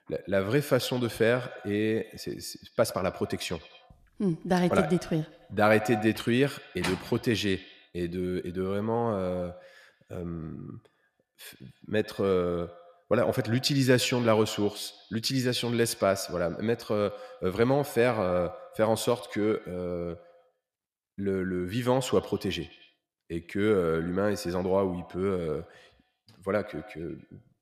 la, la vraie façon de faire est, c'est, c'est, passe par la protection, mmh, d'arrêter voilà, de détruire, d'arrêter de détruire et de protéger et de et de vraiment euh, euh, f- mettre euh, voilà, en fait, l'utilisation de la ressource, l'utilisation de l'espace, voilà, mettre euh, vraiment faire, euh, faire en sorte que euh, le, le vivant soit protégé et que euh, l'humain ait ces endroits où il peut, euh, voilà, que, que